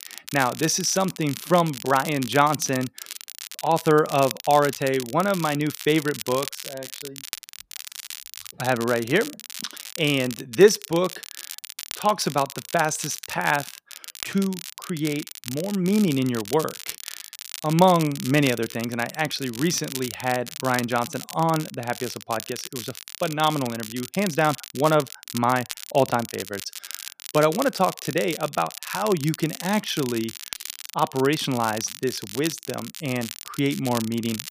Now, this is something from Brian Johnson, author of Arate, one of my new favorite books. Actually, I have it right here, and this book talks about the fastest path to create more meaning in your work, among many other things. And I actually recently had Brian Johnson on the Happiest of Podcasts. It was a phenomenal interview, hands down, one of my all-time favorites. But I want to talk today about how you can actually operationalize this wisdom and create more meaning